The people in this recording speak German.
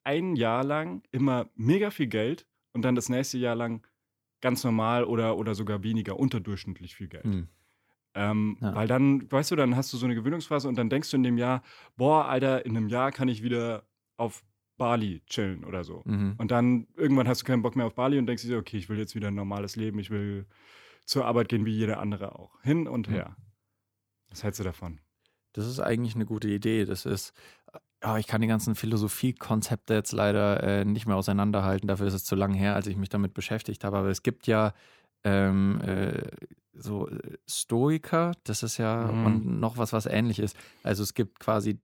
ein Jahr lang immer mega viel Geld und dann das nächste Jahr lang. Ganz normal oder, oder sogar weniger, unterdurchschnittlich viel Geld. Mhm. Ähm, ja. Weil dann, weißt du, dann hast du so eine Gewöhnungsphase und dann denkst du in dem Jahr, boah, Alter, in einem Jahr kann ich wieder auf Bali chillen oder so. Mhm. Und dann irgendwann hast du keinen Bock mehr auf Bali und denkst dir okay, ich will jetzt wieder ein normales Leben, ich will zur Arbeit gehen, wie jeder andere auch. Hin und her. Was mhm. hältst du davon? Das ist eigentlich eine gute Idee. Das ist ich kann die ganzen Philosophiekonzepte jetzt leider äh, nicht mehr auseinanderhalten. Dafür ist es zu lange her, als ich mich damit beschäftigt habe. Aber es gibt ja, ähm, äh, so Stoiker, das ist ja mhm. und noch was, was ähnlich ist. Also es gibt quasi